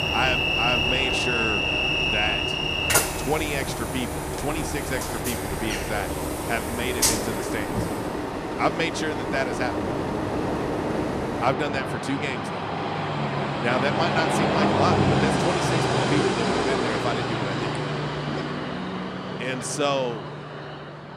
I I've, I've made sure that twenty extra people, twenty six extra people to be exact, have made it into the stands. I've made sure that that has happened. I've done that for two games now. Now that might not seem like a lot, but that's twenty six more people that would have been there if I didn't do what I did. And so